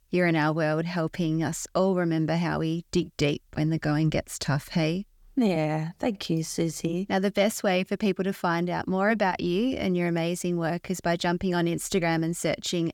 You're in our world helping us all remember how we dig deep when the going gets tough, hey? Yeah. Thank you, Susie. Now the best way for people to find out more about you and your amazing work is by jumping on Instagram and searching